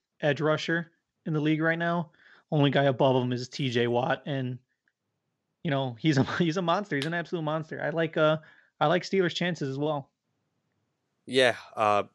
edge rusher in the league right now. Only guy above him is TJ Watt and you know, he's a he's a monster, he's an absolute monster. I like uh I like Steelers chances as well. Yeah, uh,